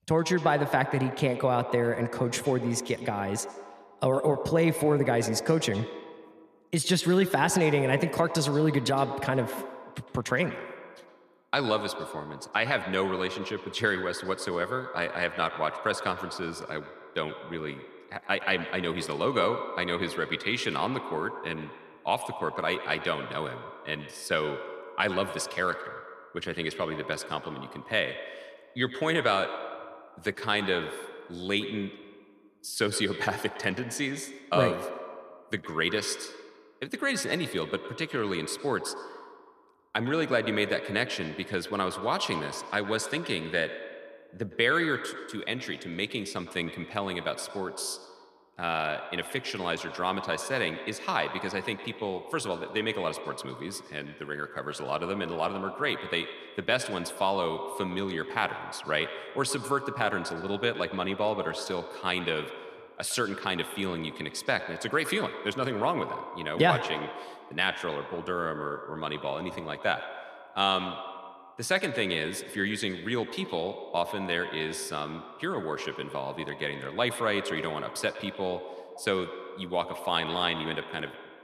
tortured by the fact that he can't go out there and coach for these guys or, or play for the guys he's coaching, is just really fascinating. And I think Clark does a really good job kind of p- portraying that. I love his performance. I have no relationship with Jerry West whatsoever. I, I have not watched press conferences. I don't really. I, I I know he's the logo. I know his reputation on the court and off the court, but I I don't know him. And so I love this character, which I think is probably the best compliment you can pay. Your point about the kind of latent sociopathic tendencies of right. the greatest, the greatest in any field, but particularly in sports. I'm really glad you made that connection because when I was watching this, I was thinking that. The barrier to, to entry to making something compelling about sports uh, in a fictionalized or dramatized setting is high because I think people, first of all, they make a lot of sports movies and The Ringer covers a lot of them and a lot of them are great, but they the best ones follow familiar patterns, right? Or subvert the patterns a little bit like Moneyball, but are still kind of a certain kind of feeling you can expect. And it's a great feeling. There's nothing wrong with that, you know, yeah. watching The Natural or Bull Durham or, or Moneyball, anything like that. Um, the second thing is, if you're using real people, often there is some hero worship involved. Either getting their life rights, or you don't want to upset people, so you walk a fine line. You end up kind of